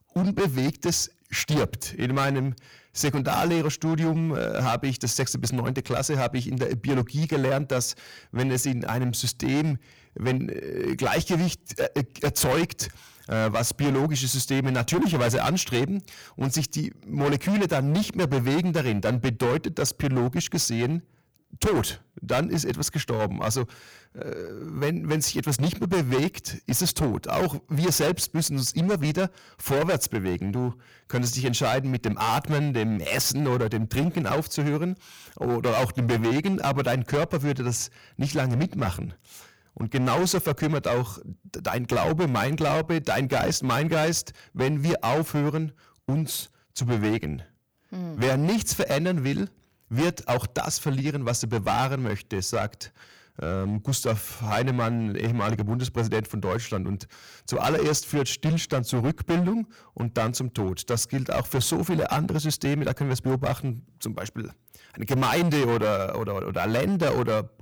Unbewegtes stirbt. In meinem Sekundarlehrerstudium habe ich, das sechste bis neunte Klasse, habe ich in der Biologie gelernt, dass wenn es in einem System wenn Gleichgewicht erzeugt, was biologische Systeme natürlicherweise anstreben, und sich die Moleküle dann nicht mehr bewegen darin, dann bedeutet das biologisch gesehen tot. Dann ist etwas gestorben. Also wenn, wenn sich etwas nicht mehr bewegt, ist es tot. Auch wir selbst müssen uns immer wieder vorwärts bewegen. Du könntest dich entscheiden, mit dem Atmen, dem Essen oder dem Trinken aufzuhören oder auch dem Bewegen, aber dein Körper würde das nicht lange mitmachen. Und genauso verkümmert auch dein Glaube, mein Glaube, dein Geist, mein Geist, wenn wir aufhören, uns zu bewegen. Hm. Wer nichts verändern will, wird auch das verlieren, was er bewahren möchte, sagt ähm, Gustav Heinemann, ehemaliger Bundespräsident von Deutschland. Und zuallererst führt Stillstand zur Rückbildung und dann zum Tod. Das gilt auch für so viele andere Systeme, da können wir es beobachten, zum Beispiel. Eine Gemeinde oder, oder, oder Länder oder